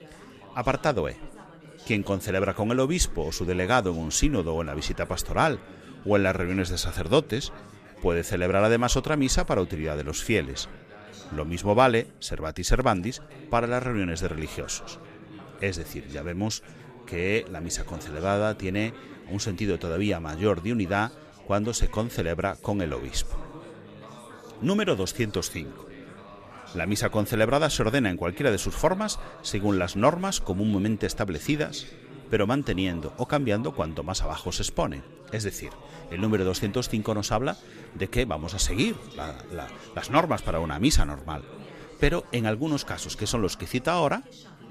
Apartado E. Quien concelebra con el obispo o su delegado en un sínodo o en la visita pastoral o en las reuniones de sacerdotes, puede celebrar además otra misa para utilidad de los fieles. Lo mismo vale, servatis servandis, para las reuniones de religiosos. Es decir, ya vemos que la misa concelebada tiene un sentido todavía mayor de unidad cuando se concelebra con el obispo. Número 205. La misa concelebrada se ordena en cualquiera de sus formas según las normas comúnmente establecidas, pero manteniendo o cambiando cuanto más abajo se expone. Es decir, el número 205 nos habla de que vamos a seguir la, la, las normas para una misa normal. Pero en algunos casos, que son los que cita ahora,